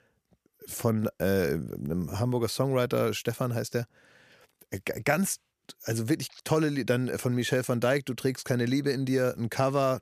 von äh, einem Hamburger Songwriter Stefan heißt der. ganz also wirklich tolle Lieder dann von Michel van Dijk, Du trägst keine Liebe in dir. Ein Cover,